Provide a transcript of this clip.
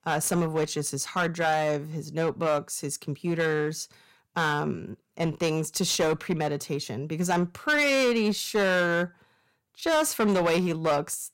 uh, some of which is his hard drive, his notebooks, his computers, um, and things to show premeditation because I'm pretty sure. Just from the way he looks,